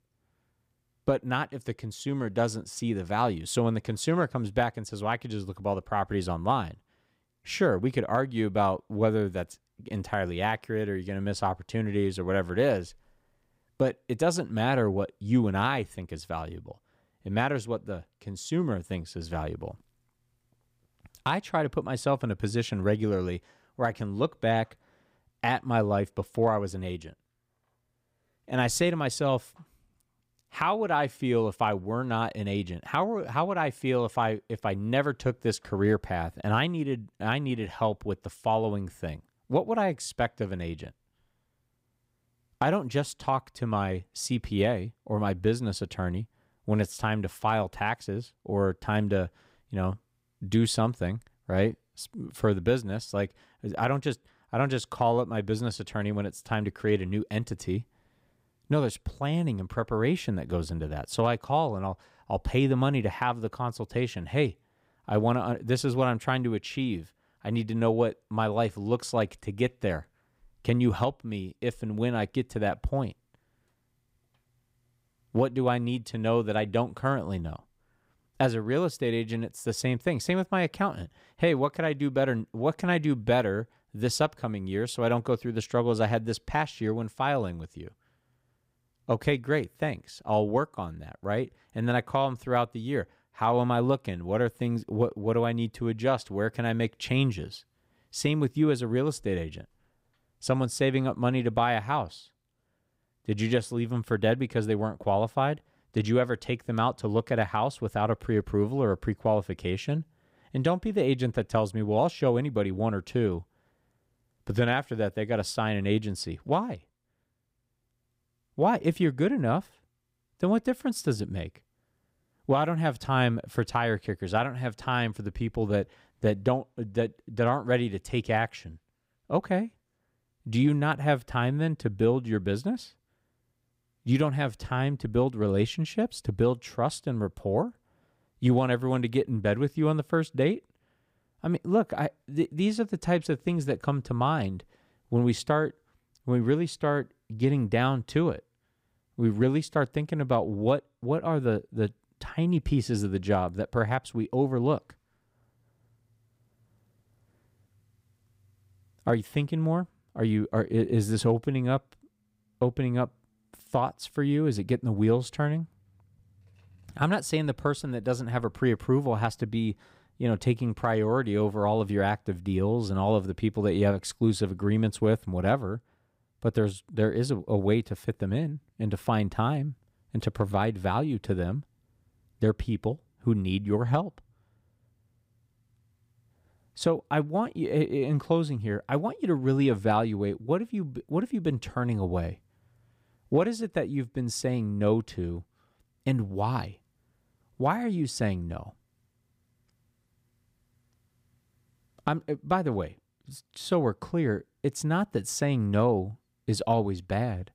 But not if the consumer doesn't see the value. So, when the consumer comes back and says, Well, I could just look up all the properties online, sure, we could argue about whether that's entirely accurate or you're going to miss opportunities or whatever it is. But it doesn't matter what you and I think is valuable, it matters what the consumer thinks is valuable. I try to put myself in a position regularly where I can look back at my life before I was an agent. And I say to myself, how would I feel if I were not an agent? How, how would I feel if I, if I never took this career path and I needed, I needed help with the following thing: What would I expect of an agent? I don't just talk to my CPA or my business attorney when it's time to file taxes or time to, you know, do something right for the business. Like I don't just, I don't just call up my business attorney when it's time to create a new entity. No, there's planning and preparation that goes into that. So I call and I'll I'll pay the money to have the consultation. Hey, I want to. Uh, this is what I'm trying to achieve. I need to know what my life looks like to get there. Can you help me if and when I get to that point? What do I need to know that I don't currently know? As a real estate agent, it's the same thing. Same with my accountant. Hey, what can I do better? What can I do better this upcoming year so I don't go through the struggles I had this past year when filing with you? okay great thanks i'll work on that right and then i call them throughout the year how am i looking what are things what what do i need to adjust where can i make changes same with you as a real estate agent someone's saving up money to buy a house did you just leave them for dead because they weren't qualified did you ever take them out to look at a house without a pre-approval or a pre-qualification and don't be the agent that tells me well i'll show anybody one or two but then after that they got to sign an agency why why? If you're good enough, then what difference does it make? Well, I don't have time for tire kickers. I don't have time for the people that that don't that, that aren't ready to take action. Okay, do you not have time then to build your business? You don't have time to build relationships, to build trust and rapport. You want everyone to get in bed with you on the first date? I mean, look, I th- these are the types of things that come to mind when we start when we really start getting down to it. We really start thinking about what, what are the, the tiny pieces of the job that perhaps we overlook? Are you thinking more? Are you are, is this opening up opening up thoughts for you? Is it getting the wheels turning? I'm not saying the person that doesn't have a pre approval has to be, you know, taking priority over all of your active deals and all of the people that you have exclusive agreements with and whatever. But there's there is a, a way to fit them in and to find time and to provide value to them. They're people who need your help. So I want you in closing here, I want you to really evaluate what have you what have you been turning away? What is it that you've been saying no to and why? Why are you saying no? I By the way, so we're clear, it's not that saying no, is always bad